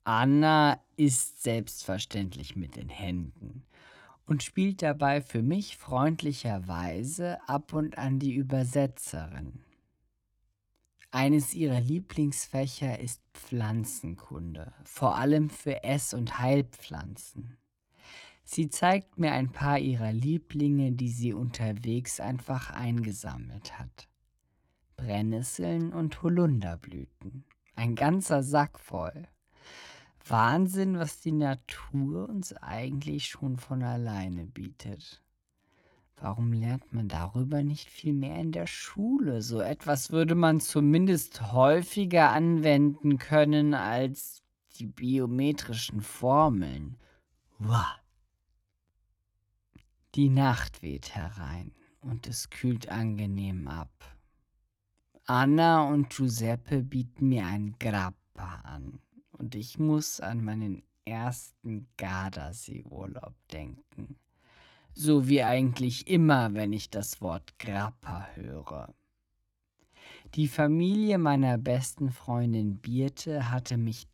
Anna isst selbstverständlich mit den Händen und spielt dabei für mich freundlicherweise ab und an die Übersetzerin. Eines ihrer Lieblingsfächer ist Pflanzenkunde, vor allem für Ess- und Heilpflanzen. Sie zeigt mir ein paar ihrer Lieblinge, die sie unterwegs einfach eingesammelt hat: Brennnesseln und Holunderblüten. Ein ganzer Sack voll. Wahnsinn, was die Natur uns eigentlich schon von alleine bietet. Warum lernt man darüber nicht viel mehr in der Schule? So etwas würde man zumindest häufiger anwenden können als die biometrischen Formeln. Uah. Die Nacht weht herein und es kühlt angenehm ab. Anna und Giuseppe bieten mir ein Grappa an und ich muss an meinen ersten Gardasee-Urlaub denken. So wie eigentlich immer, wenn ich das Wort Grappa höre. Die Familie meiner besten Freundin Birte hatte mich